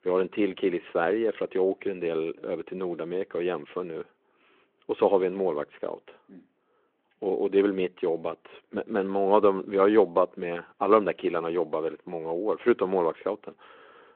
Vi har en till kille i Sverige för att jag åker en del över till Nordamerika och jämför nu. Och så har vi en scout. Mm. Och, och det är väl mitt jobb att... Men, men många av dem, vi har jobbat med, alla de där killarna har jobbat väldigt många år, förutom målvaktscouten.